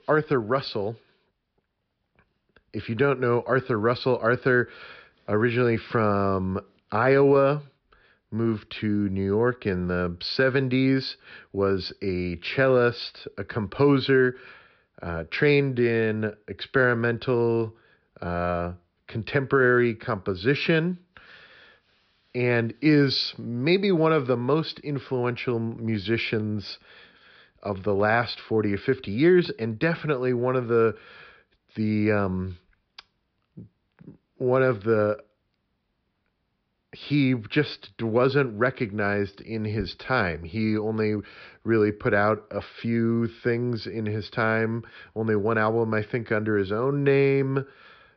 Arthur Russell. If you don't know Arthur Russell, Arthur. Originally from Iowa, moved to New York in the '70s. Was a cellist, a composer, uh, trained in experimental uh, contemporary composition, and is maybe one of the most influential musicians of the last forty or fifty years, and definitely one of the the. Um, one of the he just wasn't recognized in his time he only really put out a few things in his time only one album i think under his own name